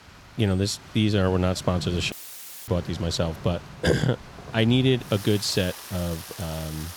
you know this, these are we're not sponsors of the show. bought these myself, but I needed a good set of